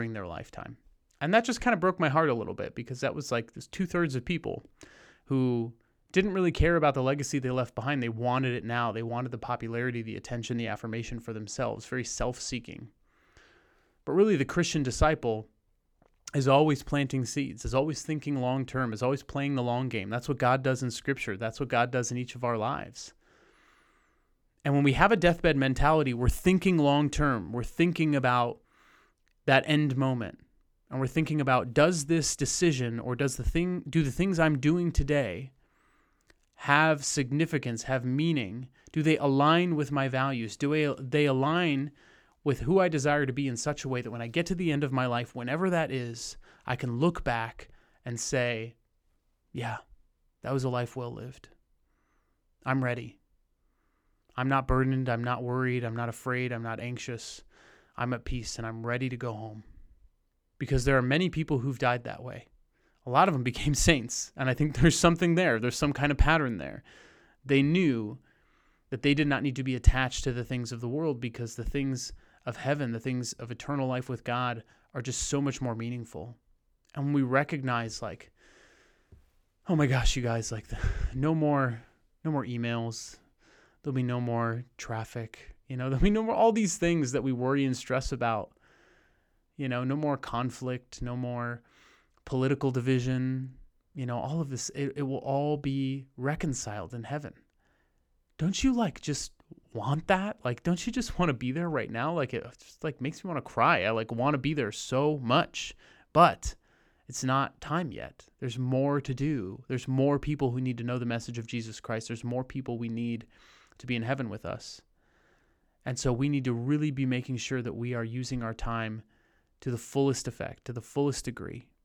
their lifetime and that just kind of broke my heart a little bit because that was like there's two-thirds of people who didn't really care about the legacy they left behind they wanted it now they wanted the popularity the attention the affirmation for themselves very self-seeking but really the christian disciple is always planting seeds is always thinking long term is always playing the long game that's what god does in scripture that's what god does in each of our lives and when we have a deathbed mentality we're thinking long term we're thinking about that end moment and we're thinking about does this decision or does the thing do the things i'm doing today have significance have meaning do they align with my values do I, they align with who i desire to be in such a way that when i get to the end of my life whenever that is i can look back and say yeah that was a life well lived i'm ready I'm not burdened, I'm not worried, I'm not afraid, I'm not anxious, I'm at peace and I'm ready to go home. because there are many people who've died that way. A lot of them became saints, and I think there's something there. There's some kind of pattern there. They knew that they did not need to be attached to the things of the world because the things of heaven, the things of eternal life with God, are just so much more meaningful. And when we recognize like, oh my gosh, you guys, like the, no more, no more emails. There'll be no more traffic, you know, there'll be no more all these things that we worry and stress about, you know, no more conflict, no more political division, you know, all of this it, it will all be reconciled in heaven. Don't you like just want that? Like don't you just want to be there right now? Like it just like makes me want to cry. I like want to be there so much, but it's not time yet. There's more to do. There's more people who need to know the message of Jesus Christ. There's more people we need. To be in heaven with us. And so we need to really be making sure that we are using our time to the fullest effect, to the fullest degree.